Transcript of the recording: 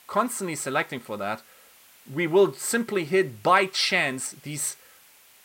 constantly selecting for that we will simply hit by chance these